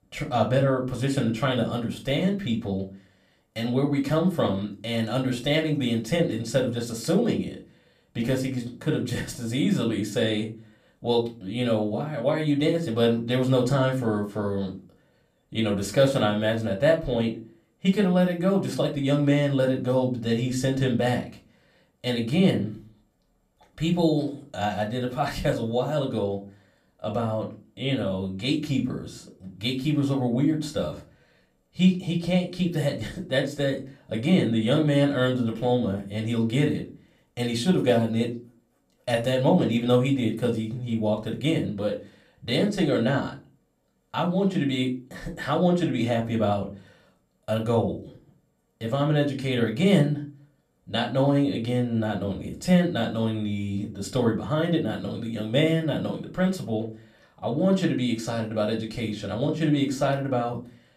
tr- a better position in trying to understand people and where we come from and understanding the intent instead of just assuming it. Because he could have just as easily say, well, you know, why? Why are you dancing? But there was no time for, for you know, discussion. I imagine at that point he could have let it go, just like the young man let it go, that he sent him back. And again, people I, I did a podcast a while ago about you know gatekeepers gatekeepers over weird stuff he he can't keep that that's that again the young man earned a diploma and he'll get it and he should have gotten it at that moment even though he did because he he walked it again but dancing or not i want you to be i want you to be happy about a goal if i'm an educator again not knowing again not knowing the intent not knowing the the story behind it not knowing the young man not knowing the principal I want you to be excited about education. I want you to be excited about